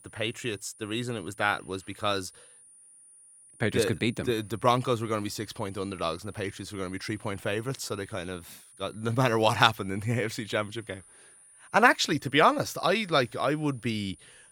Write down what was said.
the Patriots, the reason it was that was because Patriots the, could beat them. The, the Broncos were going to be six point underdogs and the Patriots were going to be three point favorites so they kind of got no matter what happened in the AFC Championship game. And actually to be honest, I like I would be